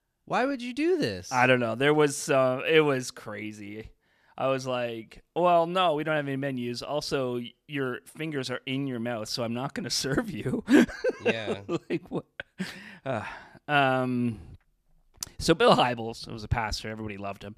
Why would you do this? I don't know. There was some, it was crazy. I was like, Well, no, we don't have any menus. Also, your fingers are in your mouth, so I'm not gonna serve you. Yeah. like what? Uh, um, so Bill Hybels, who was a pastor. Everybody loved him.